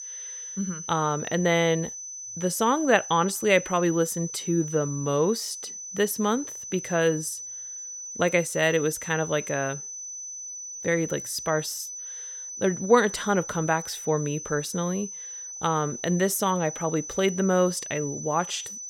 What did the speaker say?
Mm-hmm. Um, and then the song that honestly I probably listened to the most this month because like I said, it was kind of like a very like sparse there weren't a ton of comebacks for me personally. Um, and this song I probably played the most, I watched